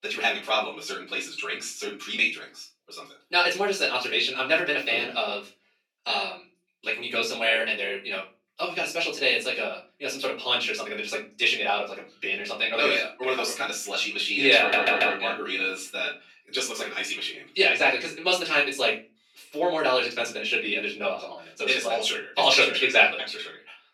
that you were having a problem with certain places' drinks, certain pre made drinks, or something. No, it's more just an observation. I've never been a fan mm. of, um, like when you go somewhere and they're, you know, oh, we've got a special today. It's like a, you Know some sort of punch or something, and they're just like dishing it out of like a bin or something, or like, oh, a, yeah, or like one of those or... kind of slushy machines yeah, for margaritas yeah. that just looks like an icy machine, yeah, exactly. Because most of the time it's like four more dollars expensive than it should be, and there's no alcohol in it, so it's, and just it's like, all sugar, it's all sugar. sugar, exactly, extra sugar,